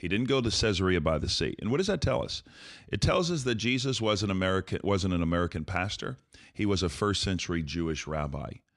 didn't go to Caesarea by the sea. And what does that tell us? It tells us that Jesus was an American wasn't an American pastor. He was a first century Jewish rabbi